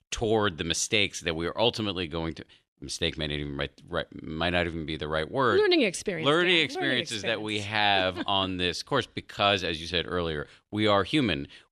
toward the mistakes that we are ultimately going to. Mistake might not even, right, right, might not even be the right word. Learning, experience, learning experiences. Learning experiences that we have on this course, because as you said earlier, we are human.